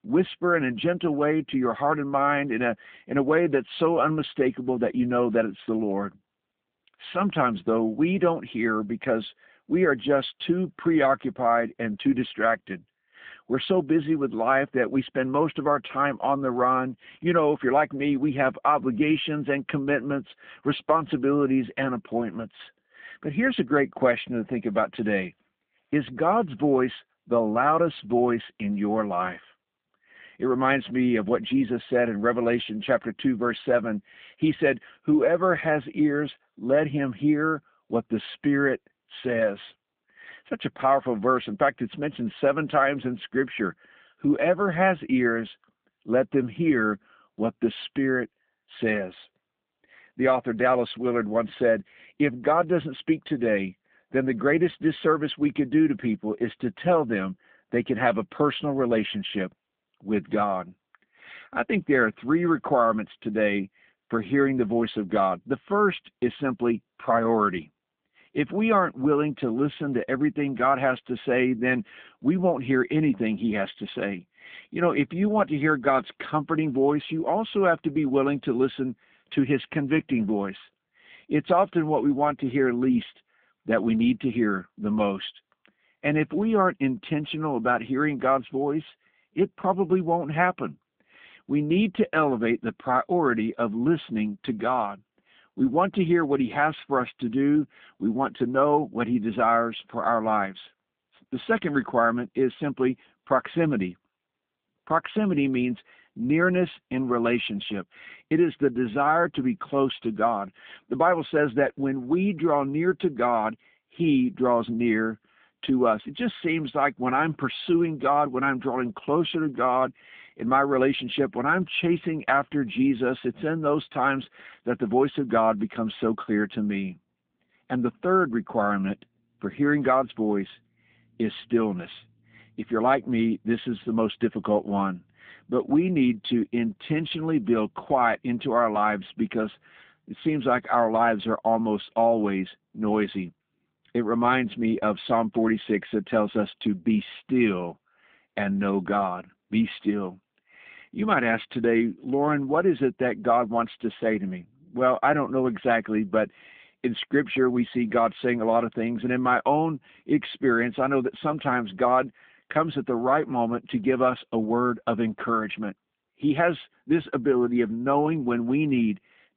Whisper in a gentle way to your heart and mind in a, in a way that's so unmistakable that you know that it's the Lord. Sometimes though, we don't hear because we are just too preoccupied and too distracted. We're so busy with life that we spend most of our time on the run. You know, if you're like me, we have obligations and commitments, responsibilities and appointments. But here's a great question to think about today. Is God's voice the loudest voice in your life? It reminds me of what Jesus said in Revelation chapter two, verse seven. He said, whoever has ears, let him hear what the spirit says. Such a powerful verse. In fact, it's mentioned seven times in scripture. Whoever has ears, let them hear what the spirit says. The author Dallas Willard once said, if God doesn't speak today, then the greatest disservice we could do to people is to tell them they can have a personal relationship. With God. I think there are three requirements today for hearing the voice of God. The first is simply priority. If we aren't willing to listen to everything God has to say, then we won't hear anything He has to say. You know, if you want to hear God's comforting voice, you also have to be willing to listen to His convicting voice. It's often what we want to hear least that we need to hear the most. And if we aren't intentional about hearing God's voice, it probably won't happen we need to elevate the priority of listening to god we want to hear what he has for us to do we want to know what he desires for our lives the second requirement is simply proximity proximity means nearness in relationship it is the desire to be close to god the bible says that when we draw near to god he draws near to us. It just seems like when I'm pursuing God, when I'm drawing closer to God in my relationship, when I'm chasing after Jesus, it's in those times that the voice of God becomes so clear to me. And the third requirement for hearing God's voice is stillness. If you're like me, this is the most difficult one, but we need to intentionally build quiet into our lives because it seems like our lives are almost always noisy. It reminds me of Psalm 46 that tells us to be still and know God. Be still. You might ask today, Lauren, what is it that God wants to say to me? Well, I don't know exactly, but in scripture, we see God saying a lot of things. And in my own experience, I know that sometimes God comes at the right moment to give us a word of encouragement. He has this ability of knowing when we need